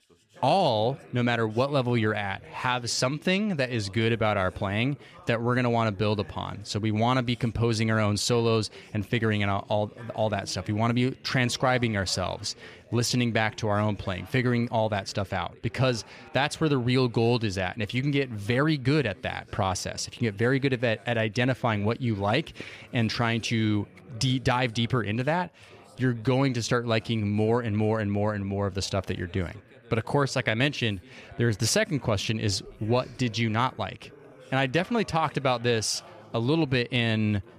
all, no matter what level you're at, have something that is good about our playing that we're going to want to build upon. So, we want to be composing our own solos and figuring out all, all, all that stuff. We want to be transcribing ourselves, listening back to our own playing, figuring all that stuff out because that's where the real gold is at. And if you can get very good at that process, if you get very good at, that, at identifying what you like and trying to de- dive deeper into that, you're going to start liking more and more and more and more of the stuff that you're doing. But of course, like I mentioned, there's the second question is what did you not like? And I definitely talked about this a little bit in